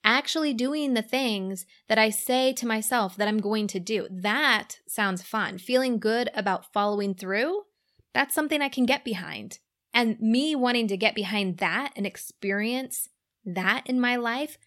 actually doing the things that I say to myself that I'm going to do. That sounds fun. Feeling good about following through, that's something I can get behind. And me wanting to get behind that and experience that in my life